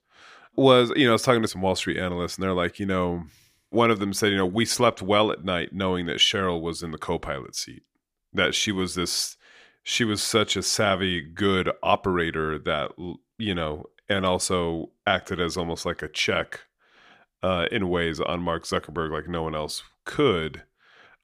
was you know I was talking to some Wall Street analysts and they're like you know one of them said you know we slept well at night knowing that Cheryl was in the co-pilot seat that she was this. She was such a savvy, good operator that, you know, and also acted as almost like a check uh, in ways on Mark Zuckerberg like no one else could.